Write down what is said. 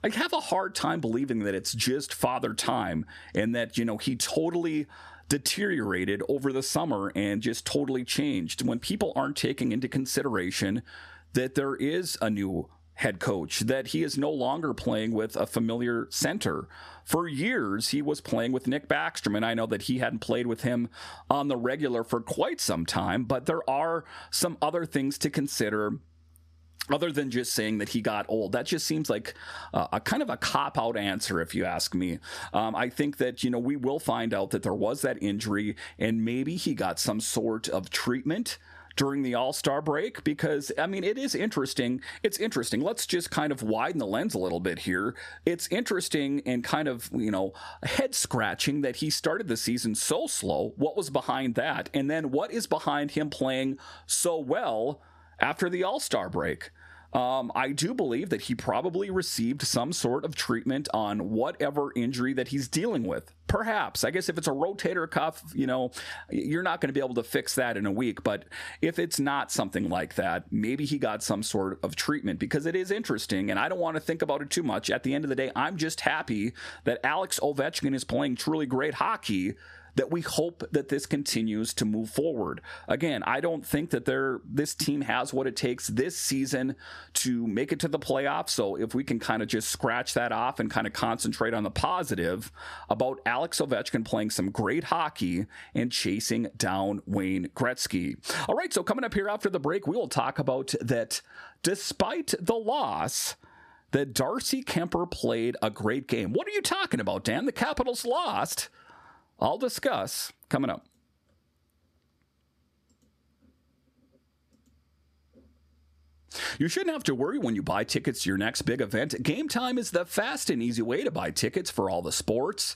I have a hard time believing that it's just Father Time and that, you know, he totally deteriorated over the summer and just totally changed when people aren't taking into consideration that there is a new head coach that he is no longer playing with a familiar center for years he was playing with Nick Backstrom and I know that he hadn't played with him on the regular for quite some time but there are some other things to consider other than just saying that he got old that just seems like uh, a kind of a cop out answer if you ask me um, I think that you know we will find out that there was that injury and maybe he got some sort of treatment during the All Star break, because I mean, it is interesting. It's interesting. Let's just kind of widen the lens a little bit here. It's interesting and kind of, you know, head scratching that he started the season so slow. What was behind that? And then what is behind him playing so well after the All Star break? Um, I do believe that he probably received some sort of treatment on whatever injury that he's dealing with. Perhaps I guess if it's a rotator cuff, you know, you're not going to be able to fix that in a week, but if it's not something like that, maybe he got some sort of treatment because it is interesting and I don't want to think about it too much. At the end of the day, I'm just happy that Alex Ovechkin is playing truly great hockey that we hope that this continues to move forward. Again, I don't think that there this team has what it takes this season to make it to the playoffs, so if we can kind of just scratch that off and kind of concentrate on the positive, about Alex ovechkin playing some great hockey and chasing down Wayne Gretzky all right so coming up here after the break we will talk about that despite the loss that Darcy Kemper played a great game what are you talking about Dan the Capitals lost I'll discuss coming up you shouldn't have to worry when you buy tickets to your next big event game time is the fast and easy way to buy tickets for all the sports